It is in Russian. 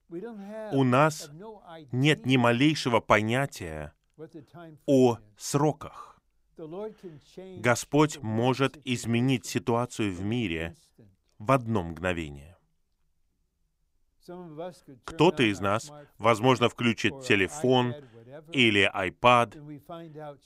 У нас нет ни малейшего понятия о сроках. Господь может изменить ситуацию в мире в одно мгновение. Кто-то из нас, возможно, включит телефон или iPad,